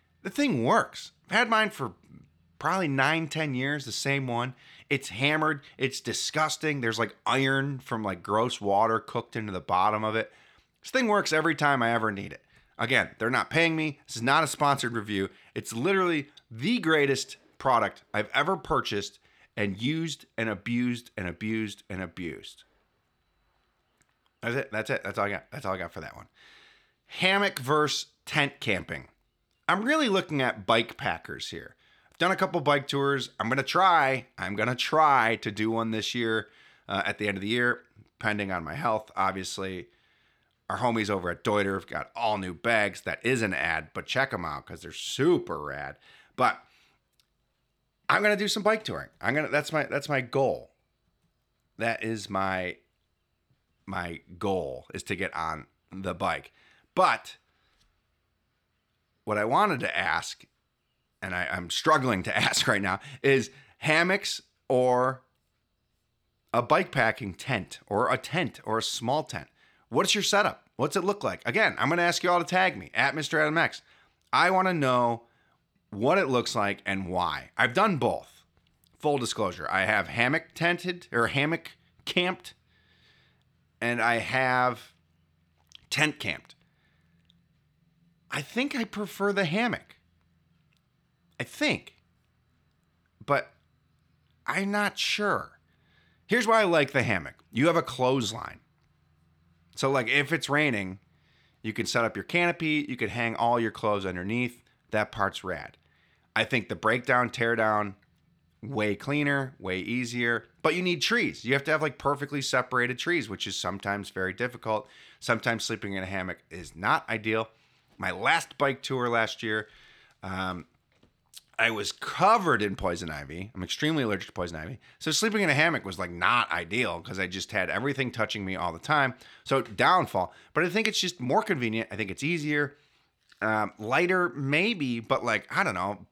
The thing works. I've had mine for Probably nine, 10 years, the same one. It's hammered. It's disgusting. There's like iron from like gross water cooked into the bottom of it. This thing works every time I ever need it. Again, they're not paying me. This is not a sponsored review. It's literally the greatest product I've ever purchased and used and abused and abused and abused. That's it. That's it. That's all I got. That's all I got for that one. Hammock versus tent camping. I'm really looking at bike packers here. Done a couple bike tours. I'm gonna try. I'm gonna try to do one this year uh, at the end of the year, depending on my health, obviously. Our homies over at Deuter have got all new bags. That is an ad, but check them out because they're super rad. But I'm gonna do some bike touring. I'm gonna. That's my. That's my goal. That is my. My goal is to get on the bike. But what I wanted to ask. And I, I'm struggling to ask right now is hammocks or a bikepacking tent or a tent or a small tent? What's your setup? What's it look like? Again, I'm gonna ask you all to tag me at Mr. Adam X. I wanna know what it looks like and why. I've done both. Full disclosure I have hammock tented or hammock camped, and I have tent camped. I think I prefer the hammock. I think but I'm not sure. Here's why I like the hammock. You have a clothesline. So like if it's raining, you can set up your canopy, you could can hang all your clothes underneath. That part's rad. I think the breakdown tear down way cleaner, way easier, but you need trees. You have to have like perfectly separated trees, which is sometimes very difficult. Sometimes sleeping in a hammock is not ideal. My last bike tour last year, um I was covered in poison ivy. I'm extremely allergic to poison ivy. So, sleeping in a hammock was like not ideal because I just had everything touching me all the time. So, downfall. But I think it's just more convenient. I think it's easier, um, lighter maybe, but like, I don't know.